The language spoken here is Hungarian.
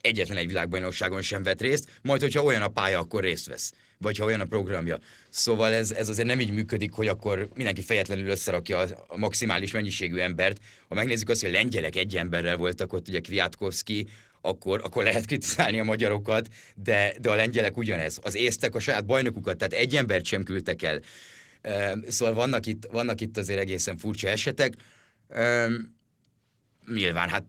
egyetlen egy világbajnokságon sem vett részt, majd hogyha olyan a pálya, akkor részt vesz. Vagy ha olyan a programja. Szóval ez, ez azért nem így működik, hogy akkor mindenki fejetlenül összerakja a, a maximális mennyiségű embert. Ha megnézzük azt, hogy a lengyelek egy emberrel voltak ott, ugye Kwiatkowski, akkor, akkor lehet kritizálni a magyarokat, de, de a lengyelek ugyanez. Az észtek a saját bajnokukat, tehát egy embert sem küldtek el. Szóval vannak itt, vannak itt azért egészen furcsa esetek. Üm, nyilván, hát